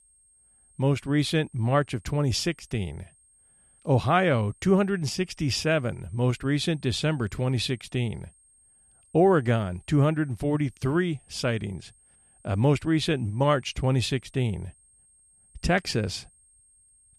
most recent March of 2016. Ohio, 267, most recent December 2016. Oregon, 243 sightings, uh, most recent March 2016. Texas,